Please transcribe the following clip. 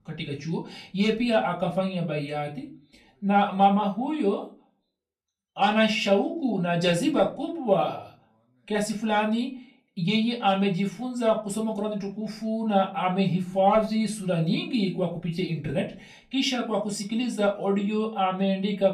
katika chuo ye pia akafanya bayati na mama huyo ana shauku na jaziba kubwa kasi fulani yeye amejifunza kusoma kurani tukufu na amehifadhi sura nyingi kwa kupitia internet kisha kwa kusikiliza audio ameandika